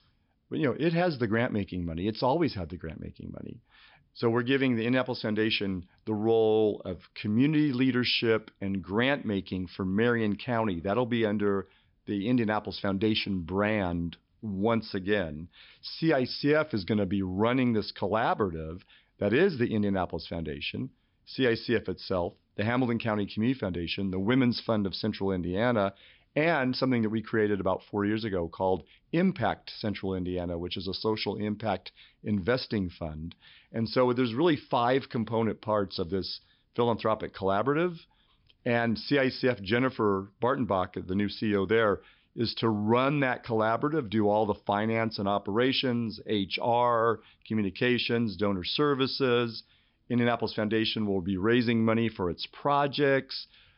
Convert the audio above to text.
But, you know, it has the grant-making money. It's always had the grant-making money. So, we're giving the Indianapolis Foundation the role of community leadership and grant making for Marion County. That'll be under the Indianapolis Foundation brand once again. CICF is gonna be running this collaborative that is the Indianapolis Foundation, CICF itself, the Hamilton County Community Foundation, the Women's Fund of Central Indiana. And something that we created about four years ago called Impact Central Indiana, which is a social impact investing fund. And so there's really five component parts of this philanthropic collaborative. And CICF Jennifer Bartenbach, the new CEO there, is to run that collaborative, do all the finance and operations, HR, communications, donor services. Indianapolis Foundation will be raising money for its projects.